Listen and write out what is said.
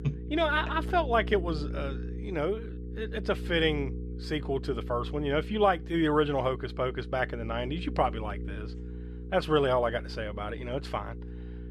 you know I, I felt like it was uh, you know it, it's a fitting sequel to the first one. You know if you liked the original Hocus Pocus back in the nineties, you probably like this. That's really all I got to say about it. You know it's fine.